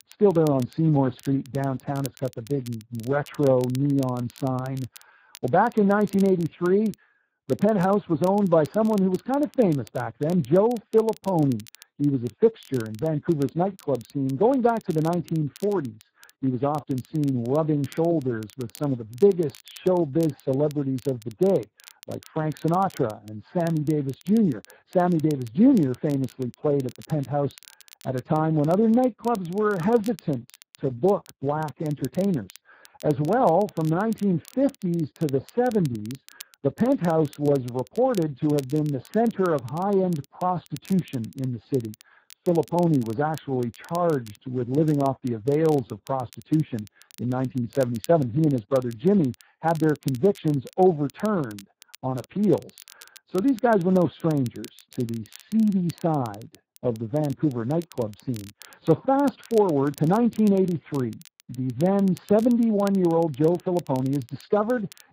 still there on Seymour Street downtown. It's got the big retro neon sign. Well, back in 1983, the penthouse was owned by someone who was kind of famous back then, Joe Filipponi. He was a fixture in Vancouver's nightclub scene going back to the 1940s. He was often seen rubbing shoulders with some of the biggest showbiz celebrities of the day, like Frank Sinatra and Sammy Davis Jr. Sammy Davis Jr. famously played at the penthouse at a time when other nightclubs were hesitant to book black entertainers as well from the 1950s to the 70s the penthouse was reported to have been the center of high end prostitution in the city. philipponi was actually charged with living off the avails of prostitution in 1977 he and his brother jimmy had their convictions overturned on appeals so these guys were no strangers to the seedy side. Of the Vancouver nightclub scene. So, fast forward to 1983. The then 71 year old Joe Filipponi is discovered